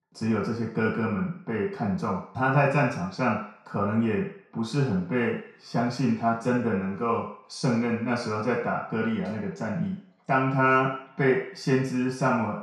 只有这些哥哥们被看中。他在战场上可能也不是很被相信，他真的能够。胜任那时候在打哥利亚那个战役，当他被先知萨姆爾